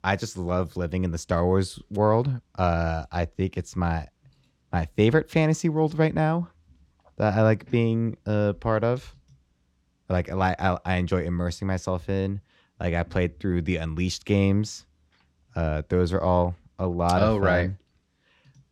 I just love living in the Star Wars world. Uh, I think it's my my favorite fantasy world right now. That I like being a part of. Like, I enjoy immersing myself in. Like, I played through the Unleashed games. Uh, those are all a lot of oh, fun right. uh,